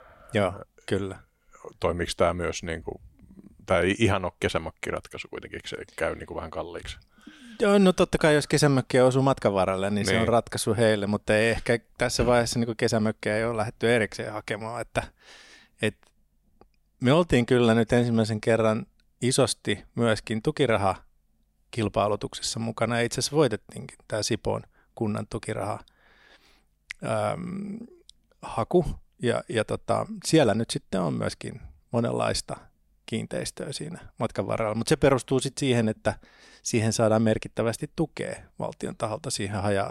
Joo, kyllä. Toimikö tämä myös niin kuin tai ei ihan ole kesämökkiratkaisu kuitenkin, se käy niin vähän kalliiksi. Joo, no totta kai jos kesämökkiä osuu matkan varrelle, niin, me. se on ratkaisu heille, mutta ei ehkä tässä vaiheessa niin kesämökkiä ei ole lähdetty erikseen hakemaan. me oltiin kyllä nyt ensimmäisen kerran isosti myöskin kilpailutuksessa mukana ja itse asiassa voitettiinkin tämä Sipoon kunnan tukiraha haku. Ja, ja tota, siellä nyt sitten on myöskin monenlaista kiinteistöä siinä matkan varrella. Mutta se perustuu sit siihen, että siihen saadaan merkittävästi tukea valtion taholta siihen